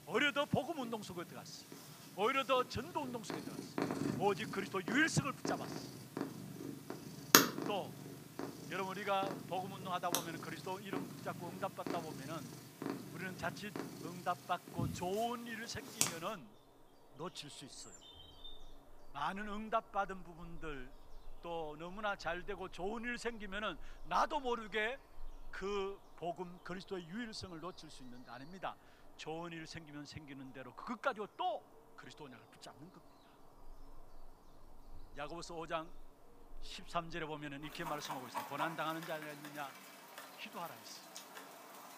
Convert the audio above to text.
오히려 더 복음 운동 속으로 들어갔어. 요 오히려 더 전도 운동 속에 들어갔어요. 오직 그리스도 유일성을 붙잡았어요. 또 여러분 우리가 복음 운동하다 보면은 그리스도 이름 붙잡고 응답받다 보면은 우리는 자칫 응답받고 좋은 일이 생기면은 놓칠 수 있어요. 많은 응답받은 부분들 또 너무나 잘되고 좋은 일 생기면은 나도 모르게 그 복음 그리스도의 유일성을 놓칠 수 있는 아닙니다 좋은 일 생기면 생기는 대로 그것까지도 또 그리스도 언약을 붙잡는 겁니다. 야고보스 5장 13절에 보면은 이렇게 말씀하고 있습니다. 고난 당하는 자가 있느냐 기도하라 했어요.